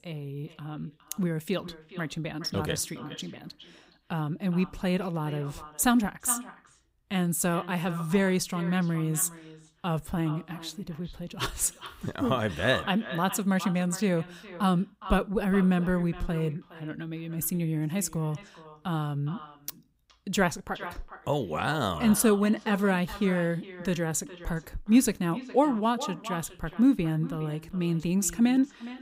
a um, we were a field marching band, not okay. a street marching band, um, and we played a lot of soundtracks. And so I have very strong memories of playing. Actually, did we play Jaws? oh, I bet. I'm, lots of marching bands do, um, but I remember we played. I don't know, maybe my senior year in high school, um, Jurassic Park. Oh wow! And so whenever I hear the Jurassic Park music now, or watch a Jurassic Park movie, and the like main themes come in,